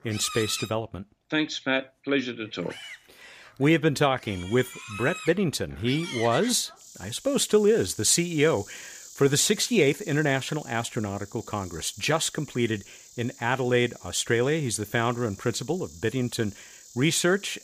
in space development. thanks, matt. pleasure to talk. we have been talking with brett biddington. he was, i suppose still is, the ceo for the 68th international astronautical congress just completed in adelaide, australia. he's the founder and principal of biddington. Research